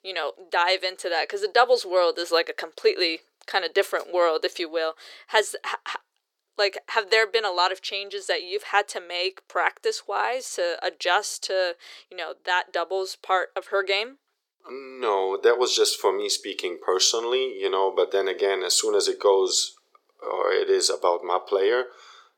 you know, dive into that? Because the doubles world is like a completely kind of different world, if you will. Has, ha, ha, like, have there been a lot of changes that you've had to make practice-wise to adjust to, you know, that doubles part of her game? No, that was just for me speaking personally, you know. But then again, as soon as it goes, or it is about my player.